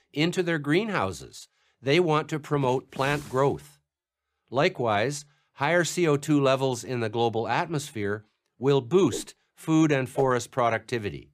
into their greenhouses. They want to promote plant growth. Likewise, higher CO2 levels in the global atmosphere will boost food and forest productivity.